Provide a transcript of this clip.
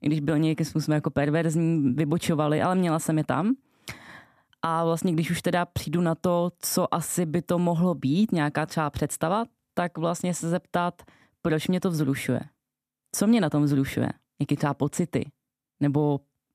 i když byl nějakým způsob jako perverzní, vybočovali, ale měla jsem je tam. A vlastně, když už teda přijdu na to, co asi by to mohlo být, nějaká třeba představa, tak vlastně se zeptat, proč mě to vzrušuje. Co mě na tom vzrušuje? Jaký třeba pocity? Nebo